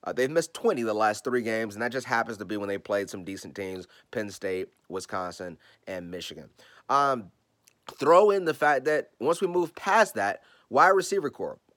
Uh, they've missed twenty the last three games, and that just happens to be when they played some decent teams: Penn State, Wisconsin, and Michigan. Um, throw in the fact that once we move past that, wide receiver core.